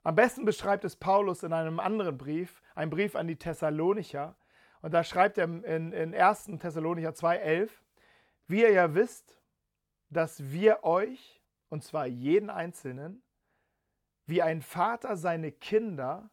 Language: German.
Am besten beschreibt es Paulus in einem anderen Brief, ein Brief an die Thessalonicher. Und da schreibt er in, in 1. Thessalonicher 2,11: Wie ihr ja wisst, dass wir euch und zwar jeden Einzelnen, wie ein vater seine kinder